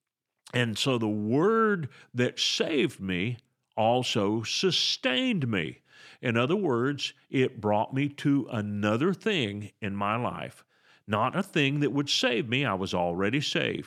And so the Word that saved me also sustained me. In other words, it brought me to another thing in my life. Not a thing that would save me. I was already